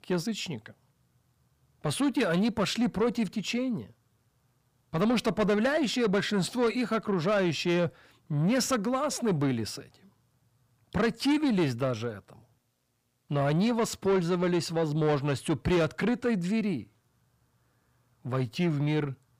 к язычникам. По сути, они пошли против течения, потому что подавляющее большинство их окружающие не согласны были с этим, противились даже этому. Но они воспользовались возможностью при открытой двери войти в мир